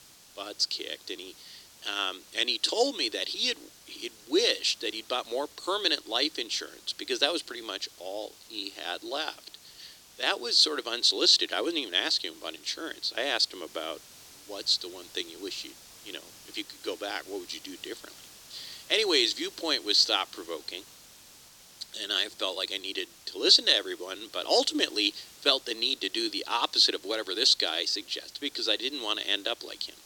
butts kicked and he um, and he told me that he had, he had wished that he'd bought more permanent life insurance because that was pretty much all he had left that was sort of unsolicited. I wasn't even asking him about insurance. I asked him about what's the one thing you wish you'd, you know, if you could go back, what would you do differently? Anyway, his viewpoint was thought provoking. And I felt like I needed to listen to everyone, but ultimately felt the need to do the opposite of whatever this guy suggested because I didn't want to end up like him.